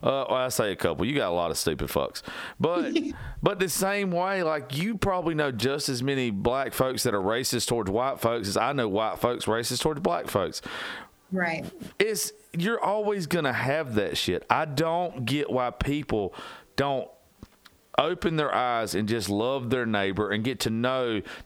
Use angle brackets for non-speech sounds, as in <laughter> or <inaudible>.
Uh, well, I say a couple, you got a lot of stupid fucks. But. <laughs> But the same way, like you probably know just as many black folks that are racist towards white folks as I know white folks racist towards black folks. Right. It's you're always gonna have that shit. I don't get why people don't open their eyes and just love their neighbor and get to know